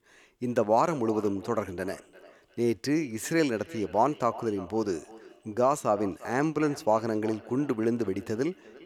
இந்த வாரம் முழுவதும் தொடர்கின்றன நேற்று இஸ்ரேல் நடத்திய வான் தாக்குதலின் போது காசாவின் ஆம்புலன்ஸ் வாகனங்களில் குண்டு விழுந்து வெடித்ததில்